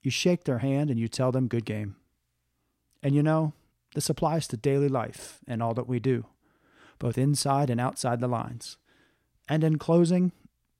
you shake their hand, and you tell them good game. And you know, this applies to daily life and all that we do, both inside and outside the lines. And in closing,